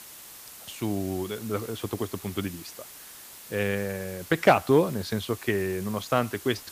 su, d- d- sotto questo punto di vista. Eh, peccato, nel senso che nonostante questi